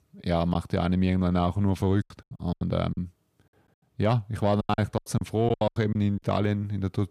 ja macht ja einem irgendwann auch nur verrückt und ähm, ja, ich war dann eigentlich trotzdem froh, auch eben in Italien, in der